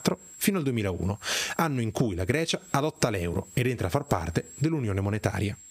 fino al 2001, anno in cui la Grecia adotta l'euro ed entra a far parte dell'Unione monetaria.